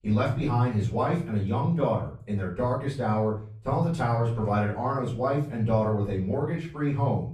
he left behind his wife and a young daughter in their darkest hour Tunnel to Towers provided Arno's wife and daughter with a mortgage-free home